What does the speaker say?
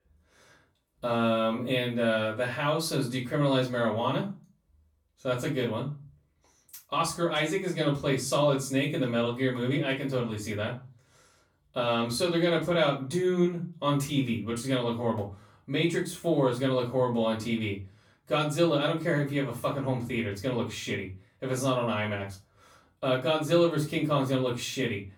Um and uh the house has decriminalized marijuana. So that's a good one. Oscar Isaac is going to play Solid Snake in the Metal Gear movie. I can totally see that. Um, so they're going to put out dune on tv which is going to look horrible matrix 4 is going to look horrible on tv godzilla i don't care if you have a fucking home theater it's going to look shitty if it's not on imax uh, godzilla vs king kong's going to look shitty